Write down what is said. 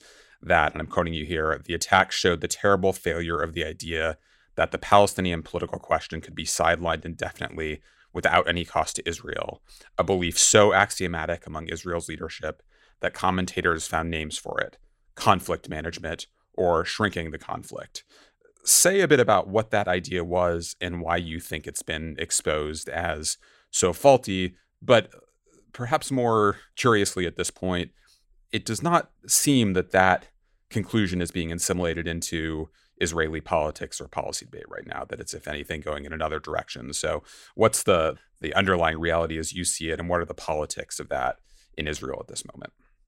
that and i'm quoting you here the attack showed the terrible failure of the idea that the palestinian political question could be sidelined indefinitely without any cost to israel a belief so axiomatic among israel's leadership that commentators found names for it conflict management or shrinking the conflict. Say a bit about what that idea was and why you think it's been exposed as so faulty. But perhaps more curiously at this point, it does not seem that that conclusion is being assimilated into Israeli politics or policy debate right now, that it's, if anything, going in another direction. So, what's the, the underlying reality as you see it, and what are the politics of that in Israel at this moment?